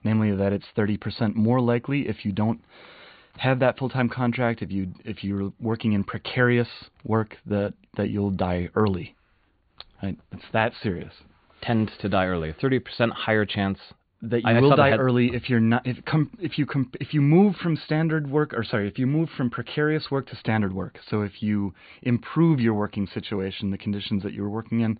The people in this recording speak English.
namely that it's thirty percent more likely if you don't have that full-time contract. If you if you're working in precarious work, that that you'll die early. Right? It's that serious. Tend to die early. Thirty percent higher chance that you I, will I die early if you're not if come if you com, if you move from standard work or sorry if you move from precarious work to standard work. So if you improve your working situation, the conditions that you're working in,